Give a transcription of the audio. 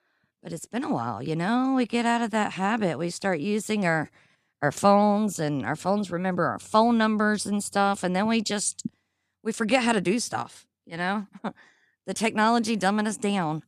but it's been a while you know we get out of that habit we start using our our phones and our phones remember our phone numbers and stuff and then we just we forget how to do stuff you know the technology dumbing us down